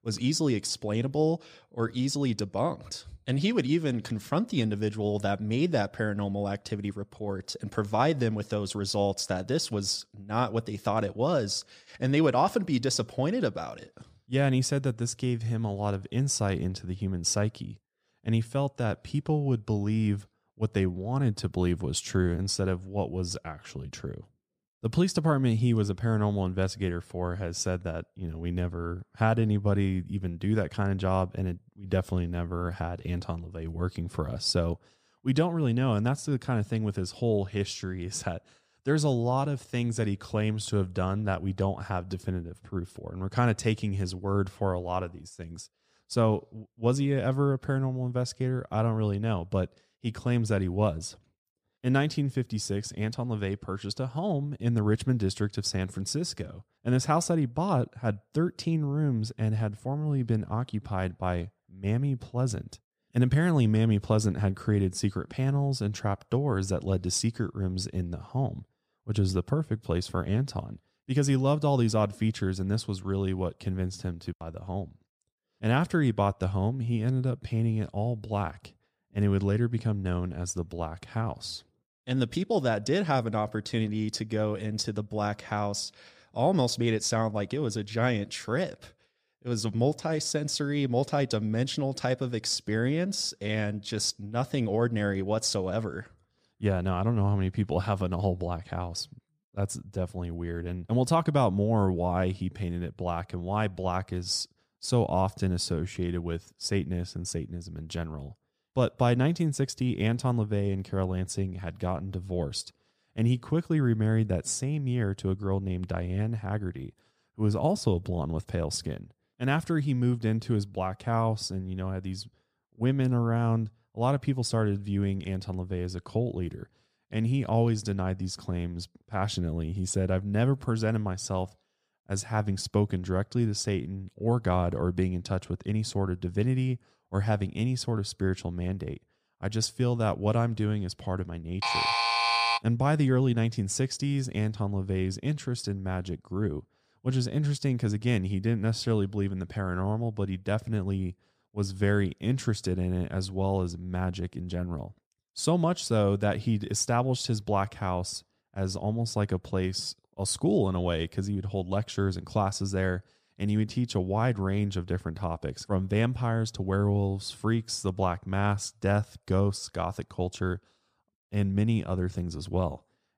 was easily explainable or easily debunked. And he would even confront the individual that made that paranormal activity report and provide them with those results that this was not what they thought it was. And they would often be disappointed about it. Yeah, and he said that this gave him a lot of insight into the human psyche. And he felt that people would believe what they wanted to believe was true instead of what was actually true. The police department he was a paranormal investigator for has said that, you know, we never had anybody even do that kind of job. And it, we definitely never had Anton LaVey working for us. So we don't really know. And that's the kind of thing with his whole history is that. There's a lot of things that he claims to have done that we don't have definitive proof for. And we're kind of taking his word for a lot of these things. So, was he ever a paranormal investigator? I don't really know, but he claims that he was. In 1956, Anton LaVey purchased a home in the Richmond district of San Francisco. And this house that he bought had 13 rooms and had formerly been occupied by Mammy Pleasant. And apparently, Mammy Pleasant had created secret panels and trap doors that led to secret rooms in the home. Which is the perfect place for Anton because he loved all these odd features, and this was really what convinced him to buy the home. And after he bought the home, he ended up painting it all black, and it would later become known as the Black House. And the people that did have an opportunity to go into the Black House almost made it sound like it was a giant trip. It was a multi sensory, multi dimensional type of experience, and just nothing ordinary whatsoever. Yeah, no, I don't know how many people have an all-black house. That's definitely weird, and, and we'll talk about more why he painted it black and why black is so often associated with Satanists and Satanism in general. But by 1960, Anton Lavey and Carol Lansing had gotten divorced, and he quickly remarried that same year to a girl named Diane Haggerty, who was also a blonde with pale skin. And after he moved into his black house, and you know had these women around. A lot of people started viewing Anton LaVey as a cult leader, and he always denied these claims passionately. He said, I've never presented myself as having spoken directly to Satan or God, or being in touch with any sort of divinity, or having any sort of spiritual mandate. I just feel that what I'm doing is part of my nature. And by the early 1960s, Anton LaVey's interest in magic grew, which is interesting because, again, he didn't necessarily believe in the paranormal, but he definitely. Was very interested in it as well as magic in general. So much so that he'd established his black house as almost like a place, a school in a way, because he would hold lectures and classes there and he would teach a wide range of different topics from vampires to werewolves, freaks, the black mass, death, ghosts, gothic culture, and many other things as well.